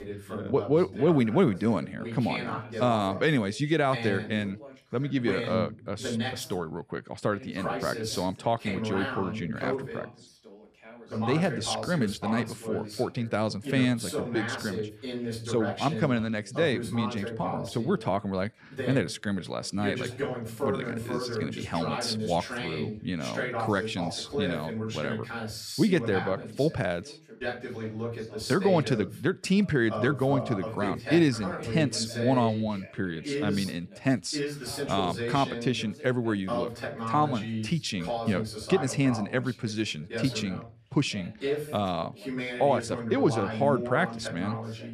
Yeah. What what, what, are we, what are we doing here? Come on now. Uh, but, anyways, you get out there and let me give you a, a, a, a story real quick. I'll start at the end of practice. So, I'm talking with Joey Porter Jr. after practice. They had the scrimmage the night before, 14,000 fans, like the big scrimmage. So, I'm coming in the next day, me and James Palmer. So, we're talking. We're like, man, they had a scrimmage last night. Like, what are they going to do? This is going to be helmets, walkthrough, you know, corrections, you know, whatever. We get there, buck, full pads. They're going to the Their team periods, they're going to the ground. It is intense one on one periods. I mean, intense um, competition everywhere you look. Tomlin teaching, you know, getting his hands in every position, teaching, pushing, uh, all that stuff. It was a hard practice, man.